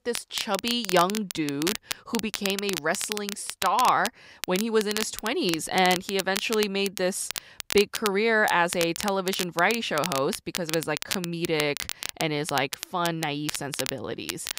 this chubby young dude who became a wrestling star when he was in his 20s and he eventually made this big career as a television variety show host because of his like comedic and his like fun naive sensibilities